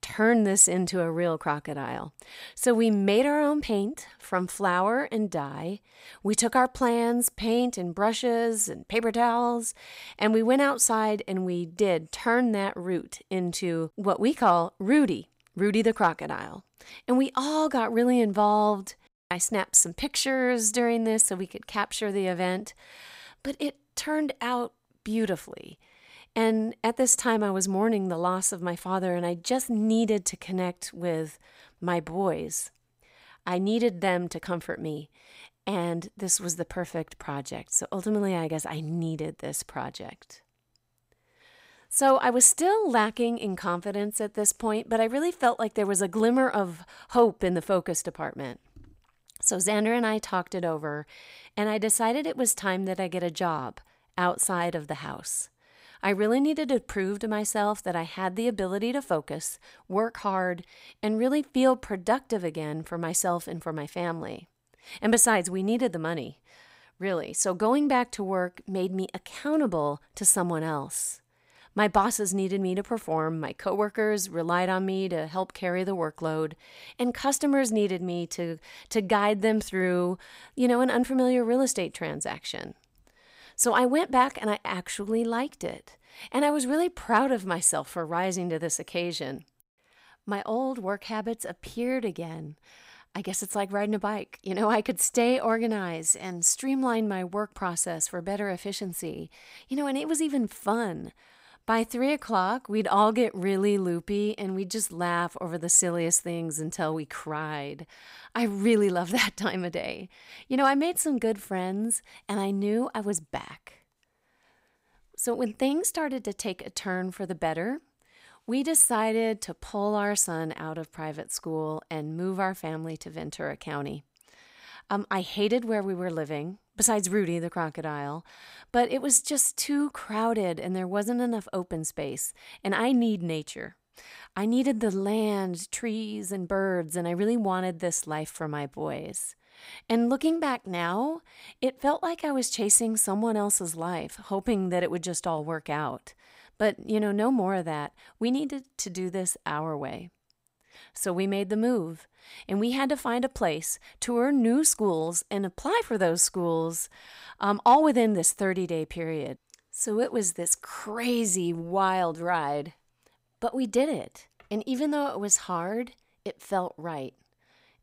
turn this into a real crocodile. So we made our own paint from flour and dye. We took our plans, paint and brushes and paper towels, and we went outside and we did turn that root into what we call Rudy. Rudy the Crocodile. And we all got really involved. I snapped some pictures during this so we could capture the event, but it turned out beautifully. And at this time, I was mourning the loss of my father, and I just needed to connect with my boys. I needed them to comfort me, and this was the perfect project. So ultimately, I guess I needed this project. So, I was still lacking in confidence at this point, but I really felt like there was a glimmer of hope in the focus department. So, Xander and I talked it over, and I decided it was time that I get a job outside of the house. I really needed to prove to myself that I had the ability to focus, work hard, and really feel productive again for myself and for my family. And besides, we needed the money, really. So, going back to work made me accountable to someone else. My bosses needed me to perform, my coworkers relied on me to help carry the workload, and customers needed me to to guide them through, you know, an unfamiliar real estate transaction. So I went back and I actually liked it. And I was really proud of myself for rising to this occasion. My old work habits appeared again. I guess it's like riding a bike. You know, I could stay organized and streamline my work process for better efficiency. You know, and it was even fun. By three o'clock, we'd all get really loopy and we'd just laugh over the silliest things until we cried. I really love that time of day. You know, I made some good friends and I knew I was back. So when things started to take a turn for the better, we decided to pull our son out of private school and move our family to Ventura County. Um, I hated where we were living. Besides Rudy, the crocodile, but it was just too crowded and there wasn't enough open space. And I need nature. I needed the land, trees, and birds, and I really wanted this life for my boys. And looking back now, it felt like I was chasing someone else's life, hoping that it would just all work out. But, you know, no more of that. We needed to do this our way. So we made the move, and we had to find a place to earn new schools and apply for those schools um, all within this 30-day period. So it was this crazy, wild ride. But we did it, and even though it was hard, it felt right.